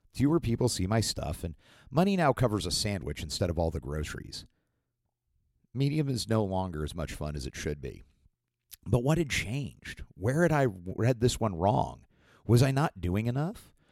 Fewer people see my stuff, and money now covers a sandwich instead of all the groceries. Medium is no longer as much fun as it should be. But what had changed? Where had I read this one wrong? Was I not doing enough?